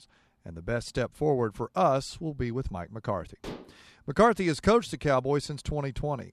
And the best step forward for us will be with Mike McCarthy. McCarthy has coached the Cowboys since 2020,